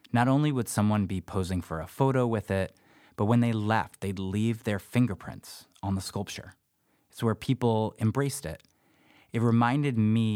not only would someone be posing for a photo with it, but when they left, they'd leave their fingerprints on the sculpture. It's where people embraced it. It reminded me